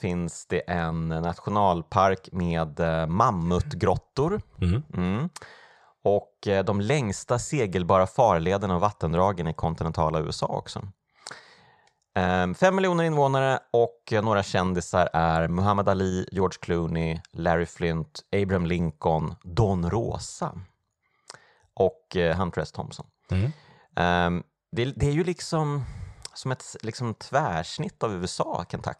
det en nationalpark med mammutgrottor. Mm. Mm och de längsta segelbara farlederna av vattendragen i kontinentala USA också. Fem miljoner invånare och några kändisar är Muhammad Ali, George Clooney, Larry Flynt, Abraham Lincoln, Don Rosa och Hunter S. Thompson. Mm. Det, är, det är ju liksom som ett liksom tvärsnitt av USA,